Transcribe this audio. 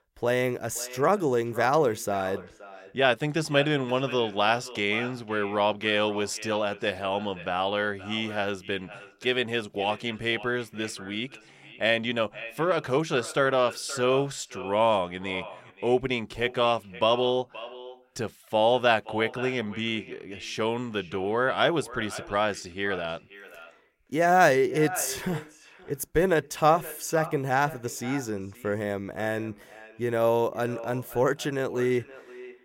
playing a struggling Valour side. Yeah, I think this might have been one of the last games where Rob Gale was still at the helm of Valour. He has been given his walking papers this week and you know, for a coach to start off so strong in the opening kickoff bubble to fall that quickly and be shown the door. I was pretty surprised to hear that. Yeah, it's it's been a tough second half of the season for him and you know, un- unfortunately